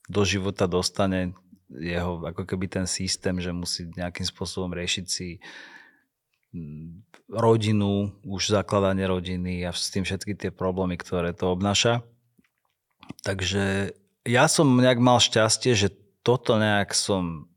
do života dostane jeho ako keby ten systém, že musí nejakým spôsobom riešiť si rodinu, už zakladanie rodiny a s tým všetky tie problémy, ktoré to obnaša. Takže ja som nejak mal šťastie, že toto nejak som